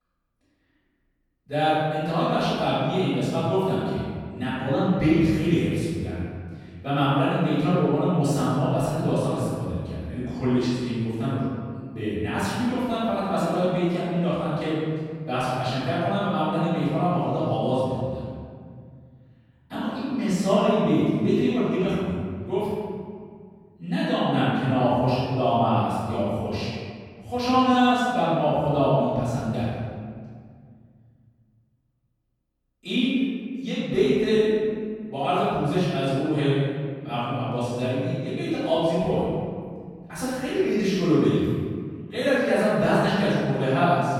در انتهای بخش قبلی این قسمت گفتم که نقالان بیت خیلی حفظ بودن و معمولا این بیت ها رو به عنوان مسما وسط داستان استفاده میکردن یعنی کل چیزی که می رو به نصر میگفتن فقط وسط های بیتی هم مینداختن که بحث رو قشنگتر کنن و معمولا این بیت ها رو هم به حالت آواز میخوندن اما این مثال این بیت این بیت رو یه بار دیگه بخونیم گفت ندانم که ناخوش کدام است یا خوش خوشان است بر ما خدا میپسندد این یه بیت با عرض پوزش از روح مرحوم عباس زریری یه بیت آبزیپوه اصلا خیلی بیت شلوولیه غیر از اینکه اصلا وزنش کج هست